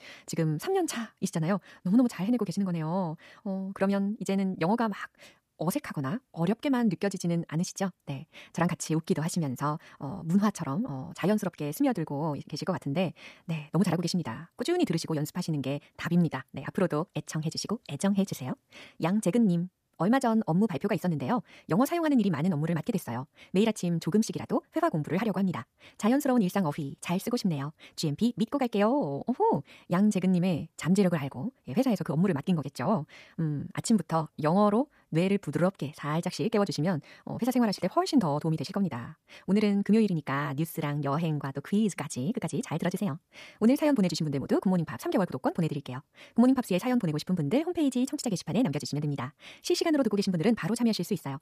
지금 3년 차이시잖아요. 너무 너무 잘 해내고 계시는 거네요. 어 그러면 이제는 영어가 막 어색하거나 어렵게만 느껴지지는 않으시죠? 네. 저랑 같이 웃기도 하시면서, 어, 문화처럼, 어, 자연스럽게 스며들고 계실 것 같은데, 네. 너무 잘하고 계십니다. 꾸준히 들으시고 연습하시는 게 답입니다. 네. 앞으로도 애청해주시고, 애정해주세요. 양재근님. 얼마 전 업무 발표가 있었는데요. 영어 사용하는 일이 많은 업무를 맡게 됐어요. 매일 아침 조금씩이라도 회화 공부를 하려고 합니다. 자연스러운 일상 어휘, 잘 쓰고 싶네요. GMP 믿고 갈게요. 오호! 양재근님의 잠재력을 알고 회사에서 그 업무를 맡긴 거겠죠. 음, 아침부터 영어로 뇌를 부드럽게 살짝씩 깨워주시면 회사 생활하실 때 훨씬 더 도움이 되실 겁니다. 오늘은 금요일이니까 뉴스랑 여행과 또 퀴즈까지 끝까지 잘 들어주세요. 오늘 사연 보내주신 분들 모두 굿모닝팝 3개월 구독권 보내드릴게요. 굿모닝팝스에 사연 보내고 싶은 분들 홈페이지 청취자 게시판에 남겨주시면 됩니다. 실시간으로 듣고 계신 분들은 바로 참여하실 수 있어요.